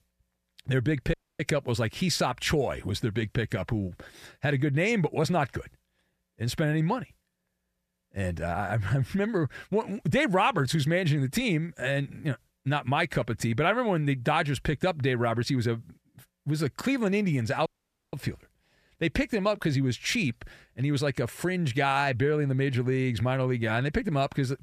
their big pickup was like Hesop Sop Choi was their big pickup, who had a good name but was not good. Didn't spend any money. And uh, I remember when Dave Roberts, who's managing the team, and you know, not my cup of tea. But I remember when the Dodgers picked up Dave Roberts; he was a was a Cleveland Indians outfielder. They picked him up because he was cheap and he was like a fringe guy, barely in the major leagues, minor league guy. And they picked him up